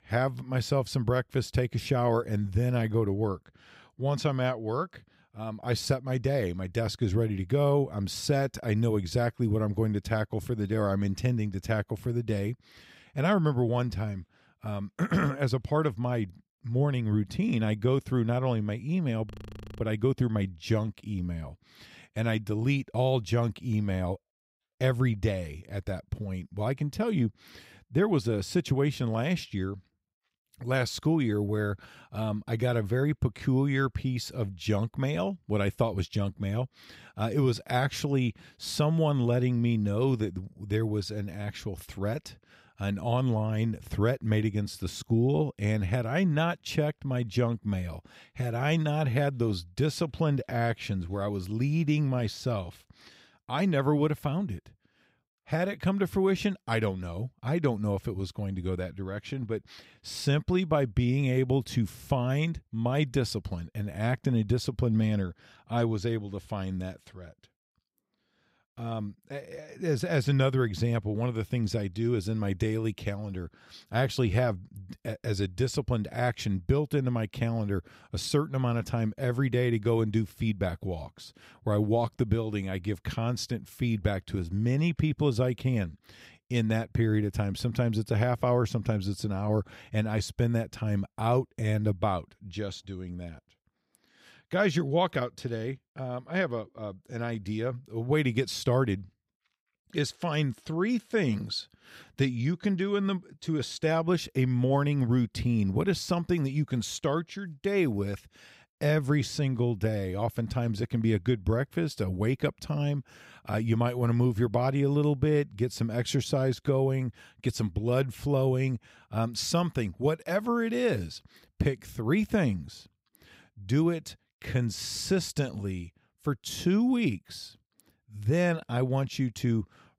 have myself some breakfast, take a shower, and then I go to work. Once I'm at work, um, I set my day. My desk is ready to go. I'm set. I know exactly what I'm going to tackle for the day or I'm intending to tackle for the day. And I remember one time um, as a part of my Morning routine. I go through not only my email, but I go through my junk email and I delete all junk email every day at that point. Well, I can tell you there was a situation last year. Last school year, where um, I got a very peculiar piece of junk mail, what I thought was junk mail. Uh, it was actually someone letting me know that there was an actual threat, an online threat made against the school. And had I not checked my junk mail, had I not had those disciplined actions where I was leading myself, I never would have found it. Had it come to fruition? I don't know. I don't know if it was going to go that direction, but simply by being able to find my discipline and act in a disciplined manner, I was able to find that threat um as as another example one of the things i do is in my daily calendar i actually have as a disciplined action built into my calendar a certain amount of time every day to go and do feedback walks where i walk the building i give constant feedback to as many people as i can in that period of time sometimes it's a half hour sometimes it's an hour and i spend that time out and about just doing that Guys, your walkout today, um, I have a, a, an idea, a way to get started is find three things that you can do in the, to establish a morning routine. What is something that you can start your day with every single day? Oftentimes, it can be a good breakfast, a wake up time. Uh, you might want to move your body a little bit, get some exercise going, get some blood flowing, um, something. Whatever it is, pick three things. Do it. Consistently for two weeks, then I want you to